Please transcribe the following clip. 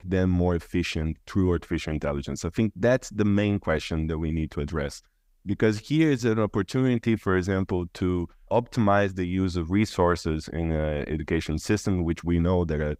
them more efficient through artificial intelligence? I think that's the main question that we need to address. Because here is an opportunity, for example, to optimize the use of resources in an education system, which we know that are